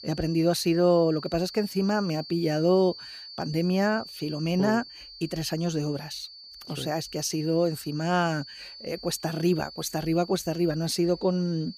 He aprendido, ha sido. Lo que pasa es que encima me ha pillado pandemia, filomena Uy. y tres años de obras. O sea, sí. es que ha sido encima eh, cuesta arriba, cuesta arriba, cuesta arriba. No, ha sido con,